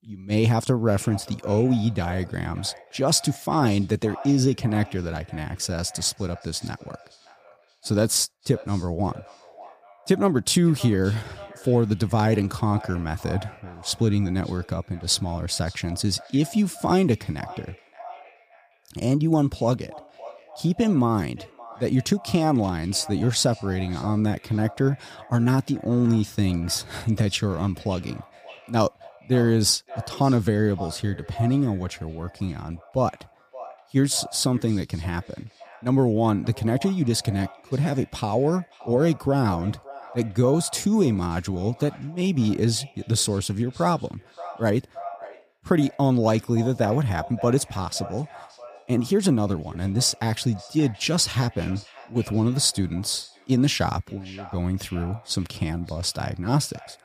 you may have to reference the oe diagrams just to find that there is a connector that i can access to split up this network so that's tip number one tip number two here for the divide and conquer method where we're splitting the network up into smaller sections is if you find a connector and you unplug it keep in mind that your two can lines that you're separating on that connector are not the only things that you're unplugging now there is a ton of variables here depending on what you're working on, but here's something that can happen. Number one, the connector you disconnect could have a power or a ground that goes to a module that maybe is the source of your problem, right? Pretty unlikely that that would happen, but it's possible. And here's another one, and this actually did just happen with one of the students in the shop when we were going through some CAN bus diagnostics.